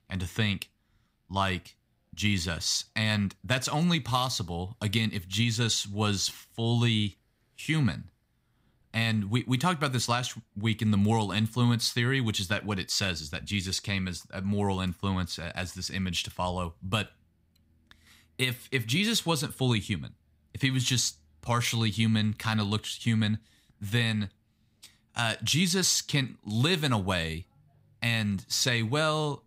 and to think like jesus and that's only possible again if jesus was fully human and we we talked about this last week in the moral influence theory which is that what it says is that jesus came as a moral influence as this image to follow but if, if Jesus wasn't fully human, if he was just partially human, kind of looked human, then uh, Jesus can live in a way and say, well,